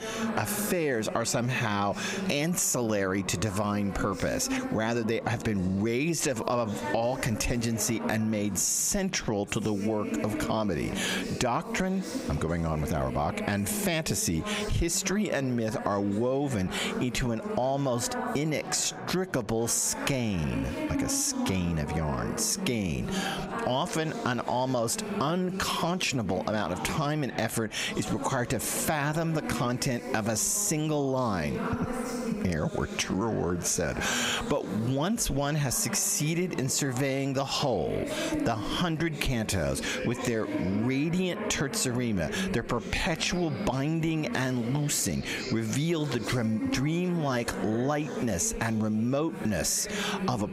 affairs are somehow ancillary to divine purpose. Rather, they have been raised above of, of all contingency and made central to the work of comedy. Doctrine. I'm going on with Auerbach, and fantasy, history, and myth are woven into an almost inextricable skein, like a skein of yarn. Skein. Often, an almost unconscionable amount of time and effort is required to fathom the content of a single line. air where truer words said but once one has succeeded in surveying the whole the hundred cantos with their radiant terzerima, their perpetual binding and loosing reveal the dreamlike lightness and remoteness of a